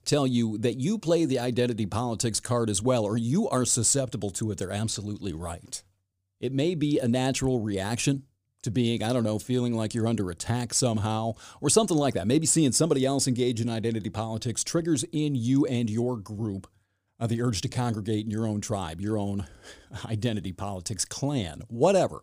tell you that you play the identity politics card as well or you are susceptible to it they're absolutely right it may be a natural reaction to being, I don't know, feeling like you're under attack somehow or something like that. Maybe seeing somebody else engage in identity politics triggers in you and your group the urge to congregate in your own tribe, your own identity politics clan, whatever.